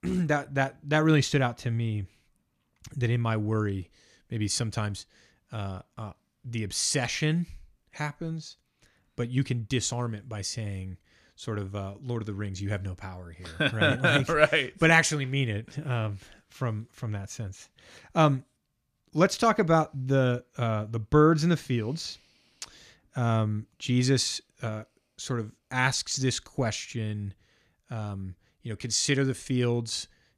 that, that, that really stood out to me that in my worry, maybe sometimes uh, uh, the obsession happens. But you can disarm it by saying, sort of, uh, Lord of the Rings, you have no power here. Right, like, right. but actually mean it um, from from that sense. Um, let's talk about the uh, the birds in the fields. Um, Jesus uh, sort of asks this question: um, You know, consider the fields,